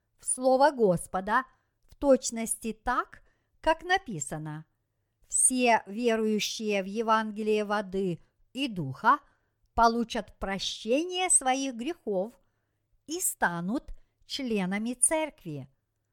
в Слово Господа в точности так, как написано. Все верующие в Евангелии воды и духа получат прощение своих грехов и станут членами Церкви.